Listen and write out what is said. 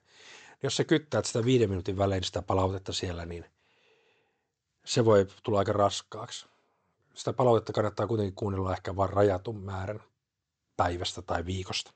niin jos sä kyttäät sitä viiden minuutin välein sitä palautetta siellä, niin se voi tulla aika raskaaksi. Sitä palautetta kannattaa kuitenkin kuunnella ehkä vain rajatun määrän päivästä tai viikosta.